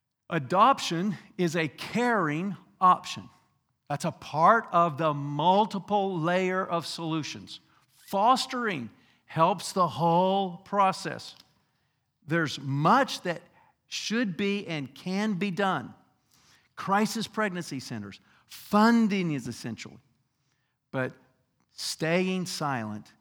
adoption is a caring Option. That's a part of the multiple layer of solutions. Fostering helps the whole process. There's much that should be and can be done. Crisis pregnancy centers, funding is essential, but staying silent